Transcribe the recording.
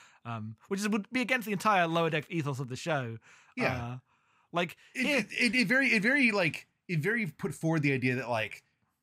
um which is, would be against the entire lower deck ethos of the show yeah uh, like it, it, it, it very it very like it very put forward the idea that like